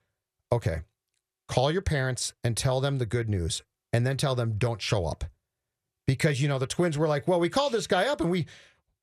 "Okay, call your parents and tell them the good news." And then tell them don't show up, because you know the twins were like, "Well, we called this guy up and we,